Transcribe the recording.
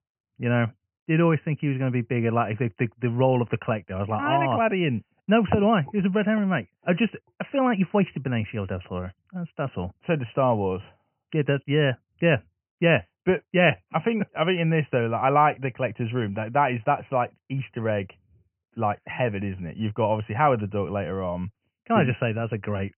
You know, did always think he was going to be bigger. Like the the, the role of the collector, I was like, I oh, No, so do I. He was a red herring, mate. I just I feel like you've wasted Benicio Del Toro. That's that's all. So the Star Wars. Yeah, that's yeah, yeah, yeah. But yeah, I think I think mean, in this though, like I like the collector's room. That that is that's like Easter egg, like heaven, isn't it? You've got obviously Howard the Duck later on. Can I just say that's a great